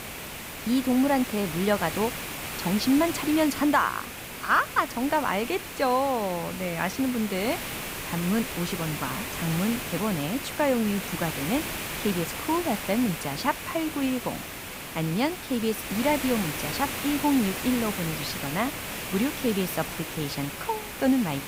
이 동물한테 물려가도 정신만 차리면 산다. 아, 정답 알겠죠. 네, 아시는 분들. 단문 50원과 장문 100원에 추가용이 부과되는 KBS Cool FM 문자샵 8910. 아니면 KBS 이라디오 문자 샵 1061로 보내주시거나 무료 KBS 어플리케이션 콩 또는